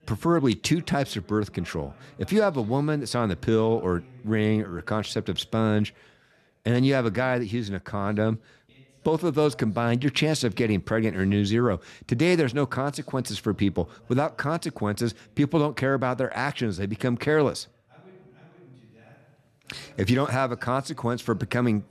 preferably two types of birth control if you have a woman that's on the pill or ring or a contraceptive sponge and then you have a guy that's using a condom both of those combined your chance of getting pregnant are new zero today there's no consequences for people without consequences people don't care about their actions they become careless if you don't have a consequence for becoming